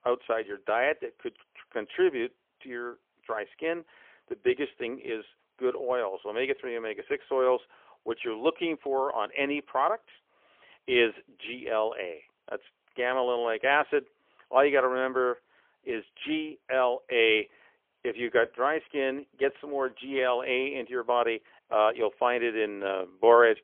outside your diet that could tr- contribute to your dry skin. The biggest thing is good oils, omega three, omega six oils. What you're looking for on any product is GLA. That's gamma linoleic acid. All you got to remember is GLA. If you've got dry skin, get some more GLA into your body. Uh, you'll find it in uh, Borage